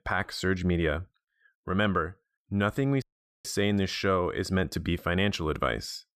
Pack Surge Media. Remember, nothing we say in this show is meant to be financial advice.